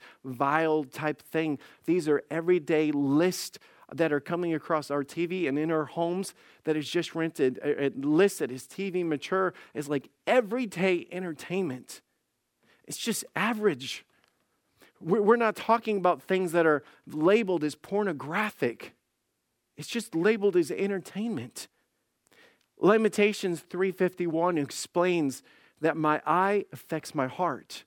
vile type thing. These are everyday lists that are coming across our TV and in our homes that is just rented listed is TV mature. It's like everyday entertainment. It's just average. We're not talking about things that are labeled as pornographic. It's just labeled as entertainment. Limitations 351 explains. That my eye affects my heart.